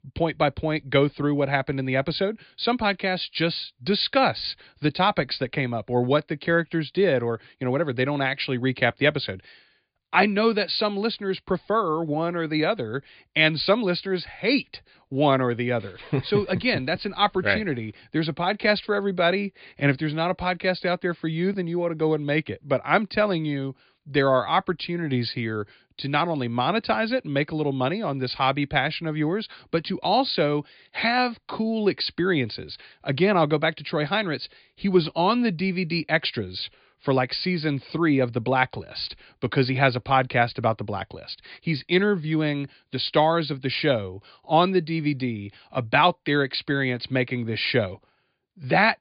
point by point go through what happened in the episode. Some podcasts just discuss the topics that came up or what the characters did or, you know, whatever. They don't actually recap the episode. I know that some listeners prefer one or the other, and some listeners hate one or the other. So, again, that's an opportunity. right. There's a podcast for everybody. And if there's not a podcast out there for you, then you ought to go and make it. But I'm telling you, there are opportunities here to not only monetize it and make a little money on this hobby passion of yours, but to also have cool experiences. Again, I'll go back to Troy Heinrichs. He was on the DVD extras for like season three of The Blacklist because he has a podcast about The Blacklist. He's interviewing the stars of the show on the DVD about their experience making this show that